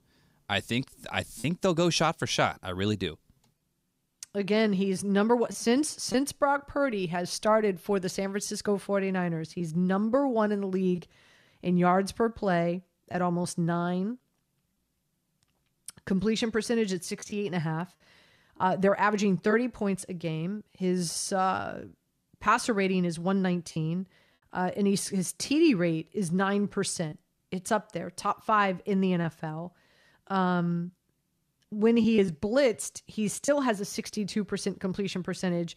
i think i think they'll go shot for shot i really do Again, he's number one since since Brock Purdy has started for the San Francisco 49ers. He's number one in the league in yards per play at almost nine. Completion percentage at 68.5. Uh, they're averaging 30 points a game. His uh, passer rating is 119. Uh, and he's, his TD rate is 9%. It's up there, top five in the NFL. Um, when he is blitzed, he still has a 62% completion percentage.